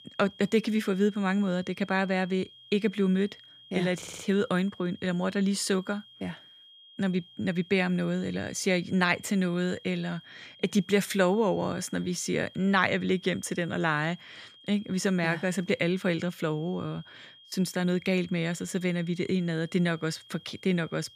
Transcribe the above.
og, og det kan vi få at vide på mange måder, det kan bare være ved ikke at blive mødt, yeah. eller et hævet øjenbryn, eller mor, der lige sukker. Ja. Yeah når vi, når vi beder om noget, eller siger nej til noget, eller at de bliver flove over os, når vi siger, nej, jeg vil ikke hjem til den og lege. Ikke? Og vi så mærker, ja. at så bliver alle forældre flove, og synes, der er noget galt med os, og så vender vi det indad, og det er nok også, det er nok også